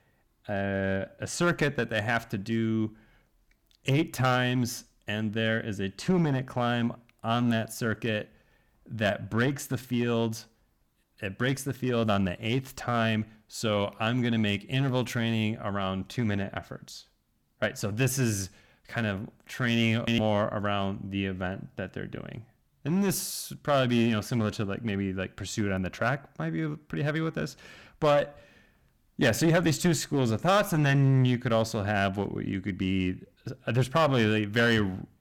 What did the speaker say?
a, a circuit that they have to do eight times, and there is a two minute climb on that circuit that breaks the field. It breaks the field on the eighth time. So I'm going to make interval training around two minute efforts. Right, so this is kind of training more around the event that they're doing, and this would probably be you know similar to like maybe like pursuit on the track might be pretty heavy with this, but yeah. So you have these two schools of thoughts, and then you could also have what you could be. There's probably like very